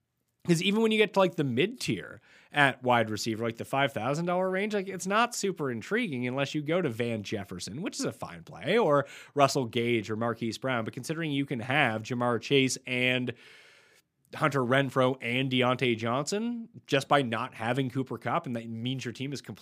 um, even when you get to, like, the mid-tier at wide receiver, like the $5,000 range, like, it's not super intriguing unless you go to Van Jefferson, which is a fine play, or Russell Gage or Marquise Brown. But considering you can have Jamar Chase and... Hunter Renfro and Deontay Johnson just by not having Cooper Cup, and that means your team is